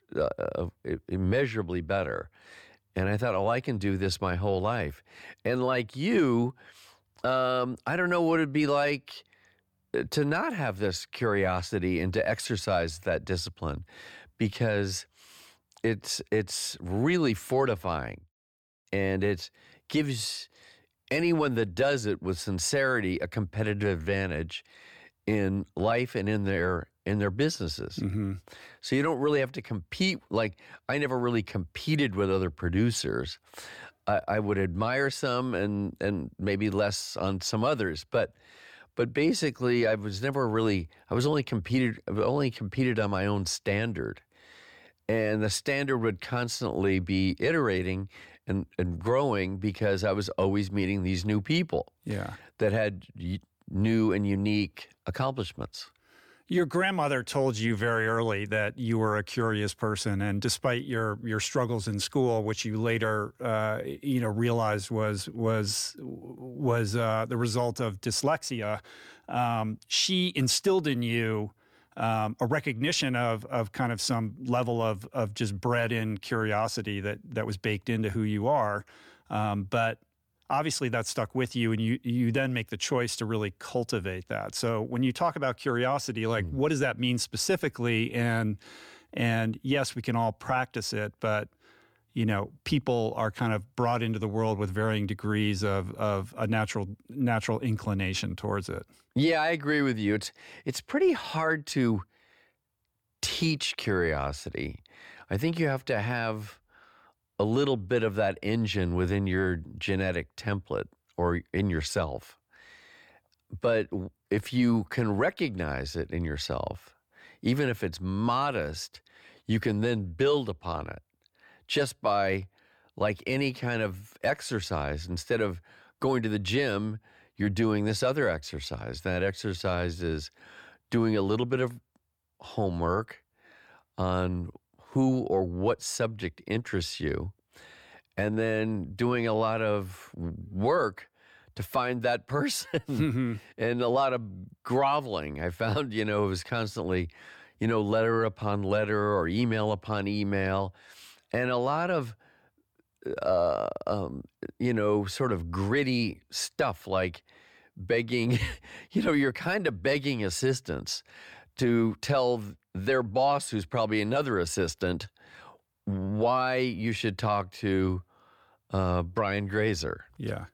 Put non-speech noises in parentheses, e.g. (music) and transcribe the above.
uh, immeasurably better, and I thought, "Oh, I can do this my whole life, and like you, um, I don't know what it'd be like to not have this curiosity and to exercise that discipline because it's It's really fortifying, and it gives anyone that does it with sincerity a competitive advantage in life and in their in their businesses. Mm-hmm. So you don't really have to compete like I never really competed with other producers. I, I would admire some and, and maybe less on some others but but basically, I was never really I was only I competed, only competed on my own standard. And the standard would constantly be iterating and, and growing because I was always meeting these new people yeah. that had new and unique accomplishments. Your grandmother told you very early that you were a curious person. And despite your, your struggles in school, which you later uh, you know, realized was, was, was uh, the result of dyslexia, um, she instilled in you. Um, a recognition of of kind of some level of of just bred in curiosity that that was baked into who you are, um, but obviously that stuck with you and you you then make the choice to really cultivate that. So when you talk about curiosity, like hmm. what does that mean specifically? And and yes, we can all practice it, but. You know, people are kind of brought into the world with varying degrees of, of a natural, natural inclination towards it. Yeah, I agree with you. It's, it's pretty hard to teach curiosity. I think you have to have a little bit of that engine within your genetic template or in yourself. But if you can recognize it in yourself, even if it's modest, you can then build upon it just by like any kind of exercise instead of going to the gym you're doing this other exercise that exercise is doing a little bit of homework on who or what subject interests you and then doing a lot of work to find that person mm-hmm. (laughs) and a lot of groveling i found you know it was constantly you know letter upon letter or email upon email and a lot of uh, um, you know, sort of gritty stuff like begging, (laughs) you know, you're kind of begging assistants to tell their boss, who's probably another assistant, why you should talk to uh, Brian Grazer. yeah,